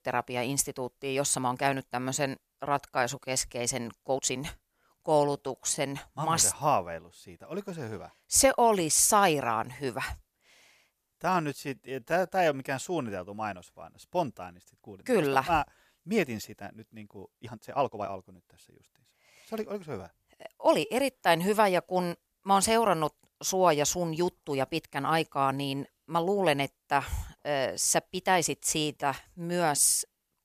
jossa mä oon käynyt tämmöisen ratkaisukeskeisen coachin koulutuksen. Mä master... siitä. Oliko se hyvä? Se oli sairaan hyvä. Tämä tää, tää ei ole mikään suunniteltu mainos, vaan spontaanisti kuulin. Kyllä. Tästä. Mä mietin sitä nyt niinku ihan, se alkoi vai alkoi nyt tässä justiin? Se oli oliko se hyvä. Oli erittäin hyvä. Ja kun mä oon seurannut suoja sun juttuja pitkän aikaa, niin mä luulen, että ö, sä pitäisit siitä myös,